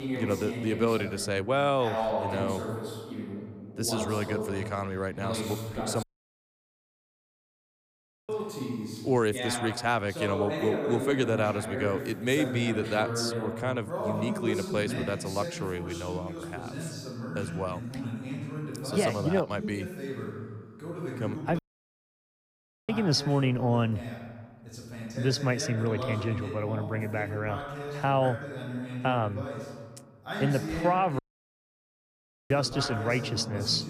you know the the ability to say well you know this is really good for the economy right now so we'll, somebody or if this wreaks havoc you know we'll, we'll we'll figure that out as we go it may be that that's we're kind of uniquely in a place where that's a luxury we no longer have as well so yeah, some of that know, might be come i've thinking this morning on this might seem really tangential but i want to bring it back around how um, in the proverbs justice and righteousness